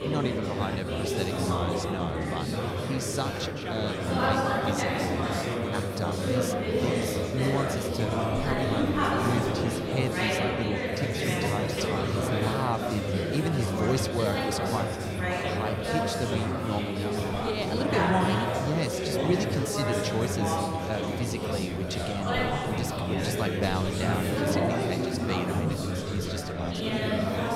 not even behind a prosthetic nose, no, but he's such a great physical actor. there's these nuances to how he like moved his head, these like little ticks from time to time, his laugh, it, mm. even his voice work was quite High pitch than we normally have. Yeah, a little bit whiny. Yes, just really considered choices uh, physically. Which again, we just we're just like bowing down, kissing Nick Cage's feet. I mm-hmm. mean, it, it's he's just a master at work.